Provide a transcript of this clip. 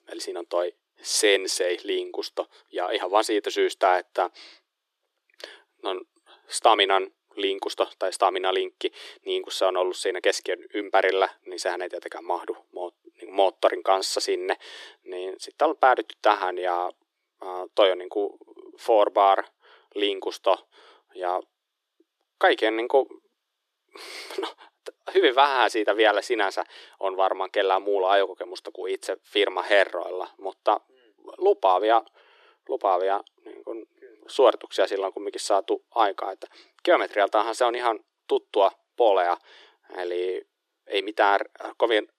Eli siinä on toi Sensei linkusto. Ja ihan vaan siitä syystä, että on Staminan linkusto tai staminalinkki, linkki, niin kuin se on ollut siinä keskiön ympärillä, niin sehän ei tietenkään mahdu mo- niin moottorin kanssa sinne. Niin sitten on päädytty tähän ja toi on niin linkusto ja kaiken niinku, no, hyvin vähän siitä vielä sinänsä on varmaan kellään muulla ajokokemusta kuin itse firma herroilla, mutta lupaavia, lupaavia niinku suorituksia silloin kun mikin saatu aikaa, että geometrialtahan se on ihan tuttua polea, eli ei mitään kovin